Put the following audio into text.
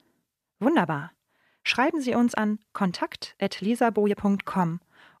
Wunderbar. Schreiben Sie uns an kontakt.lisaboje.com